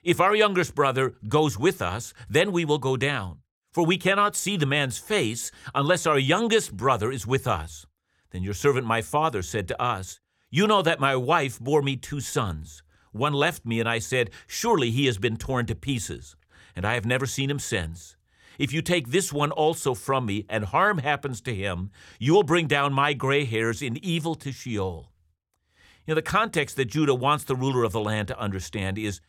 If our youngest brother goes with us, then we will go down. For we cannot see the man's face unless our youngest brother is with us. Then your servant my father said to us, You know that my wife bore me two sons. One left me, and I said, Surely he has been torn to pieces, and I have never seen him since. If you take this one also from me, and harm happens to him, you will bring down my gray hairs in evil to Sheol. You know, the context that Judah wants the ruler of the land to understand is